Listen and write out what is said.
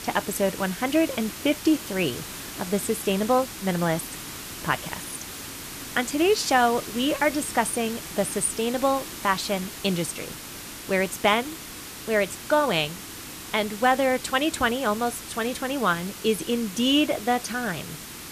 to episode 153 of the Sustainable Minimalist podcast. On today's show, we are discussing the sustainable fashion industry, where it's been, where it's going, and whether 2020, almost 2021, is indeed the time